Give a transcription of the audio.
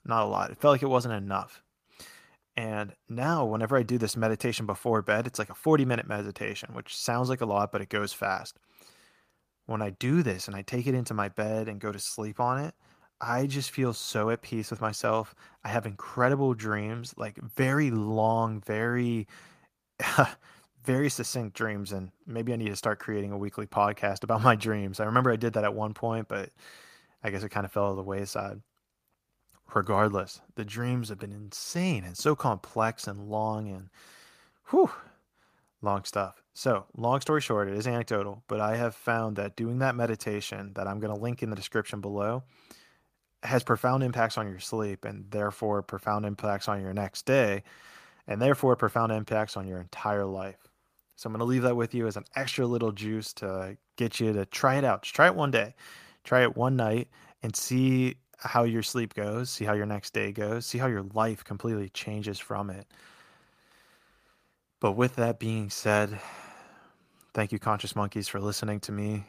not a lot. It felt like it wasn't enough. And now, whenever I do this meditation before bed, it's like a forty-minute meditation, which sounds like a lot, but it goes fast. When I do this and I take it into my bed and go to sleep on it, I just feel so at peace with myself. I have incredible dreams, like very long, very. Very succinct dreams. And maybe I need to start creating a weekly podcast about my dreams. I remember I did that at one point, but I guess it kind of fell to the wayside. Regardless, the dreams have been insane and so complex and long and whew, long stuff. So, long story short, it is anecdotal, but I have found that doing that meditation that I'm going to link in the description below has profound impacts on your sleep and therefore profound impacts on your next day and therefore profound impacts on your entire life. So I'm gonna leave that with you as an extra little juice to get you to try it out. Just try it one day, try it one night, and see how your sleep goes. See how your next day goes. See how your life completely changes from it. But with that being said, thank you, Conscious Monkeys, for listening to me